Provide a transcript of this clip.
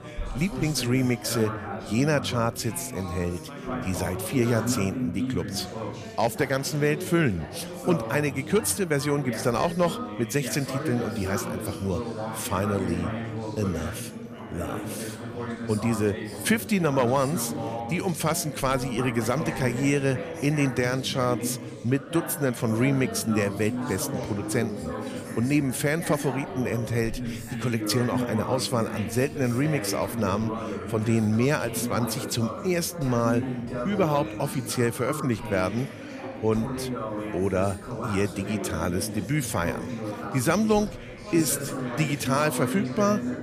Lieblingsremixe jener Chartsits enthält, die seit vier Jahrzehnten die Clubs auf der ganzen Welt füllen und eine gekürzte Version gibt es dann auch noch mit 16 Titeln und die heißt einfach nur Finally Enough Love. Und diese 50 Number Ones, die umfassen quasi ihre gesamte Karriere in den Derncharts mit Dutzenden von Remixen der weltbesten Produzenten. Und neben Fanfavoriten enthält die Kollektion auch eine Auswahl an seltenen Remixaufnahmen, von denen mehr als 20 zum ersten Mal überhaupt offiziell veröffentlicht werden und oder ihr digitales Debüt feiern. Die Sammlung ist digital verfügbar.